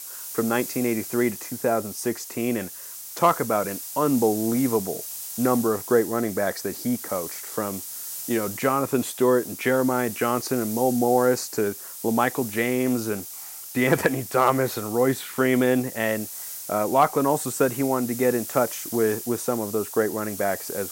from 1983 to 2016. And talk about an unbelievable number of great running backs that he coached from, you know, Jonathan Stewart and Jeremiah Johnson and Mo Morris to Michael James and. De'Anthony Thomas and Royce Freeman and uh, Lachlan also said he wanted to get in touch with with some of those great running backs as